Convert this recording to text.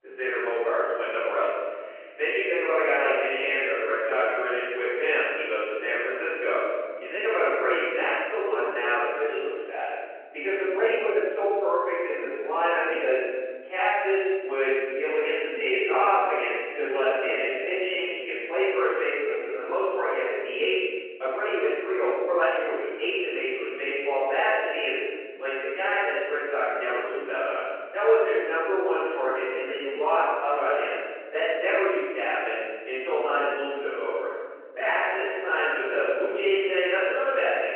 that Xander Bogarts went somewhere else? Then you think about a guy like Mitch Haniger. The Red Sox were in it with him. He goes to San Francisco. You think about Abreu. That's the one now that really looks bad because Abreu would have been so perfect in this lineup because Cassis would be able to get some days off against good left handed pitching. He can play first base, but for the most part, you have a DH. Abreu had 304 last year, which was eighth in Major League Baseball. That to me is like the guy that Red Sox never lose out on. That was their number one target, and they lost out on him. That never used to happen until Heim Bloom took over. Bassett signs with the Blue Jays today. That's another bad thing